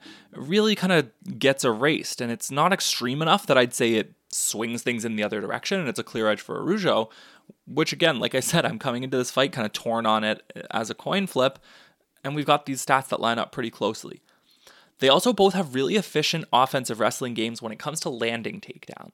really kind of gets erased. And it's not extreme enough that I'd say it swings things in the other direction, and it's a clear edge for Arujo, which again, like I said, I'm coming into this fight kind of torn on it as a coin flip, and we've got these stats that line up pretty closely. They also both have really efficient offensive wrestling games when it comes to landing